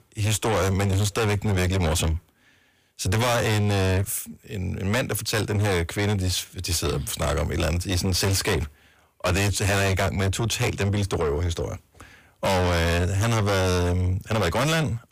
historie, men jeg synes stadigvæk, den er virkelig morsom. Så det var en, en, en mand, der fortalte den her kvinde, de, de, sidder og snakker om et eller andet, i sådan et selskab. Og det, han er i gang med totalt den vildeste røverhistorie. Og øh, han, har været, øh, han har været i Grønland,